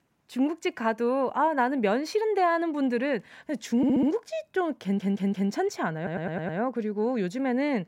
중국집 가도, 아, 나는 면 싫은데 하는 분들은 중국집 좀 괜찮지 않아요? 그리고 요즘에는